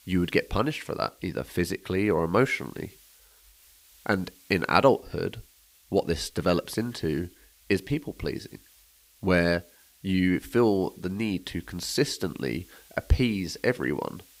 you would get punished for that, either physically or emotionally. And in adulthood, what this develops into is people pleasing, where you feel the need to consistently appease everyone